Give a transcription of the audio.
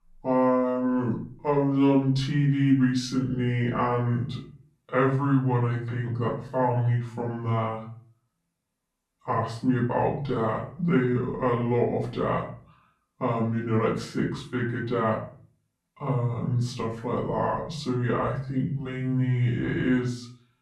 Um, I was on TV recently and everyone I think that found me from there asked me about debt. They a lot of debt, um, you know, like six figure debt. Uh, and stuff like that so yeah i think mainly it is